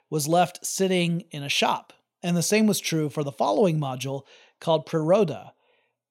was left sitting in a shop. And the same was true for the following module called Proroda.